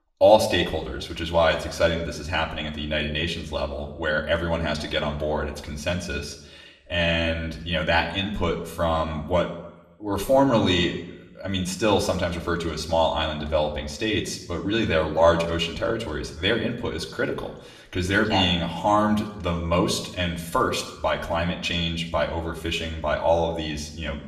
all stakeholders which is why it's exciting that this is happening at the united nations level where everyone has to get on board it's consensus and you know that input from what were formerly i mean still sometimes referred to as small island developing states but really they're large ocean territories their input is critical because they're yeah. being harmed the most and first by climate change by overfishing by all of these you know